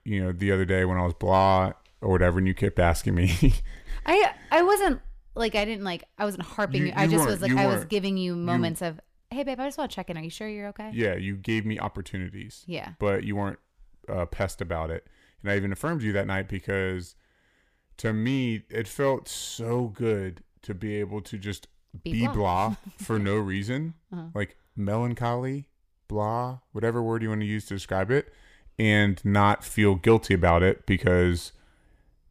you know the other day when I was blah or whatever, and you kept asking me. I I wasn't. Like I didn't like, I wasn't harping. You, you you. I just was like, I weren't. was giving you moments you, of, hey babe, I just want to check in. Are you sure you're okay? Yeah. You gave me opportunities. Yeah. But you weren't a pest about it. And I even affirmed you that night because to me, it felt so good to be able to just be, be blah. blah for no reason, uh-huh. like melancholy, blah, whatever word you want to use to describe it and not feel guilty about it because